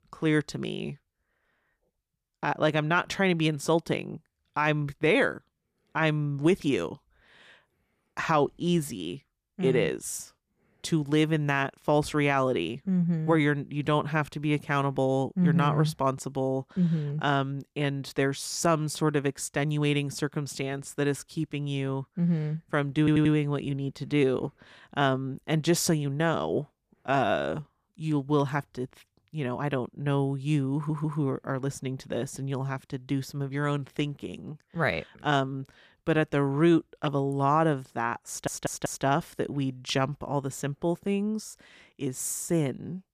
clear to me. Uh, like, I'm not trying to be insulting. I'm there, I'm with you. How easy mm-hmm. it is. To live in that false reality mm-hmm. where you're, you don't have to be accountable. Mm-hmm. You're not responsible, mm-hmm. um, and there's some sort of extenuating circumstance that is keeping you mm-hmm. from doing what you need to do. Um, and just so you know, uh, you will have to. Th- you know, I don't know you who are, are listening to this, and you'll have to do some of your own thinking. Right. Um, but at the root of a lot of that stuff that we jump all the simple things is sin